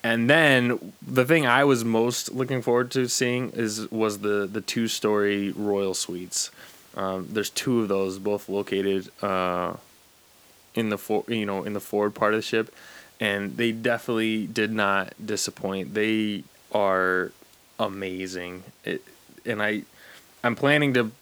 And then the thing I was most looking forward to seeing is was the, the two story royal suites. Um, there's two of those, both located uh, in the for you know in the forward part of the ship, and they definitely did not disappoint. They are amazing. It, and I, I'm planning to